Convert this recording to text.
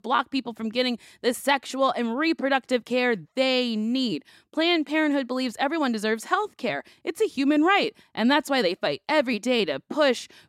block people from getting the sexual and reproductive care they need. Planned Parenthood believes everyone deserves health care. It's a human right. And that's why they fight every day to push